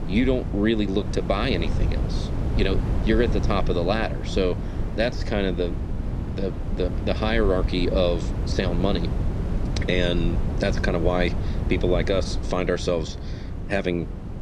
you don't really look to buy anything else. You know, you're at the top of the ladder, so that's kind of the, the the the hierarchy of sound money, and that's kind of why people like us find ourselves having